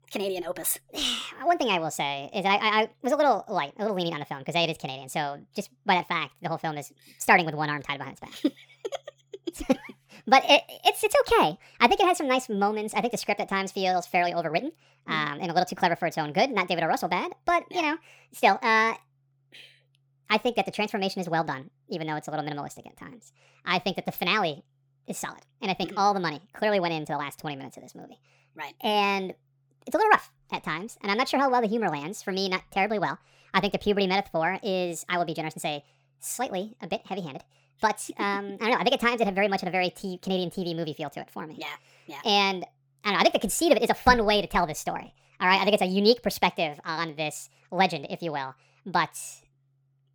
Canadian opus? One thing I will say is that I, I I was a little light, a little leaning on the film because it is Canadian. So just by that fact, the whole film is starting with one arm tied behind its back. But it, it's it's okay. I think it has some nice moments. I think the script at times feels fairly overwritten, mm-hmm. um, and a little too clever for its own good. Not David O. Russell bad, but yeah. you know, still. Uh, I think that the transformation is well done, even though it's a little minimalistic at times. I think that the finale is solid, and I think mm-hmm. all the money clearly went into the last twenty minutes of this movie, right? And. It's a little rough at times, and I'm not sure how well the humor lands for me—not terribly well. I think the puberty metaphor is—I will be generous and say—slightly, a bit heavy-handed. But um, I don't know. I think at times it had very much had a very T te- Canadian TV movie feel to it for me. Yeah, yeah. And I don't know. I think the conceit of it is a fun way to tell this story. All right. I think it's a unique perspective on this legend, if you will. But